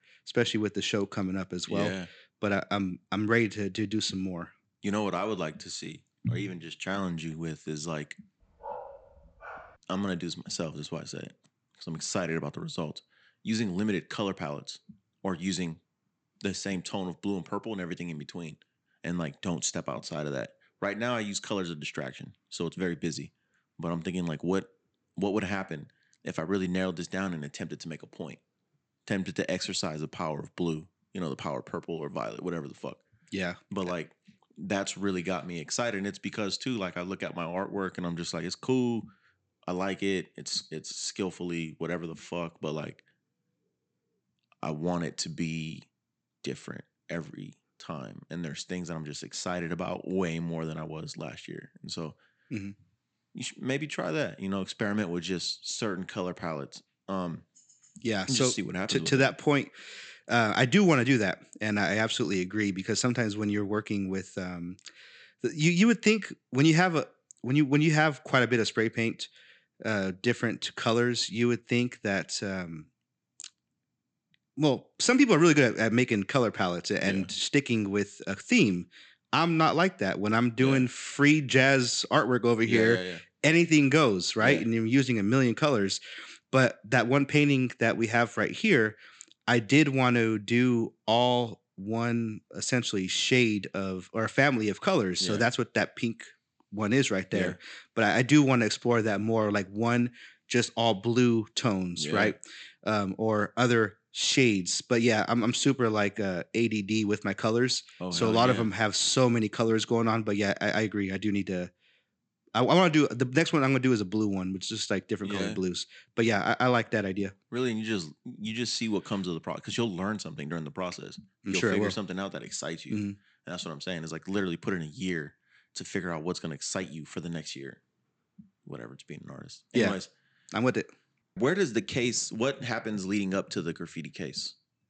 especially with the show coming up as well. Yeah. But I, I'm, I'm ready to, to do some more. You know what I would like to see. Or even just challenge you with is like, I'm gonna do this myself. That's why I say it because I'm excited about the results. Using limited color palettes or using the same tone of blue and purple and everything in between, and like don't step outside of that. Right now, I use colors of distraction, so it's very busy. But I'm thinking like, what what would happen if I really narrowed this down and attempted to make a point? Attempted to exercise the power of blue, you know, the power of purple or violet, whatever the fuck. Yeah, but yeah. like. That's really got me excited. And it's because too, like I look at my artwork and I'm just like, it's cool. I like it. It's it's skillfully, whatever the fuck, but like I want it to be different every time. And there's things that I'm just excited about way more than I was last year. And so mm-hmm. you should maybe try that, you know, experiment with just certain color palettes. Um yeah. and so just see what happens. To, to that, that point. Uh, I do want to do that, and I absolutely agree because sometimes when you're working with, um, the, you you would think when you have a when you when you have quite a bit of spray paint, uh, different colors, you would think that. Um, well, some people are really good at, at making color palettes and yeah. sticking with a theme. I'm not like that. When I'm doing yeah. free jazz artwork over here, yeah, yeah, yeah. anything goes, right? Yeah. And you're using a million colors, but that one painting that we have right here. I did want to do all one essentially shade of or a family of colors. Yeah. So that's what that pink one is right there. Yeah. But I do want to explore that more like one, just all blue tones, yeah. right? Um, or other shades. But yeah, I'm, I'm super like uh, ADD with my colors. Oh, so a lot yeah. of them have so many colors going on. But yeah, I, I agree. I do need to. I, I wanna do the next one I'm gonna do is a blue one, which is just like different yeah. colored blues. But yeah, I, I like that idea. Really? And you just you just see what comes of the process Cause you'll learn something during the process. I'm you'll sure figure something out that excites you. Mm-hmm. And that's what I'm saying. Is like literally put in a year to figure out what's gonna excite you for the next year. Whatever it's being an artist. Yeah. Anyways, I'm with it. Where does the case what happens leading up to the graffiti case?